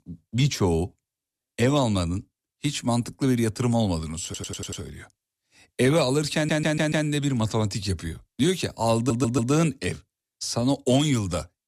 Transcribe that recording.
birçoğu ev almanın hiç mantıklı bir yatırım olmadığını söylüyor eve alırken de bir matematik yapıyor. Diyor ki aldığın ev sana 10 yılda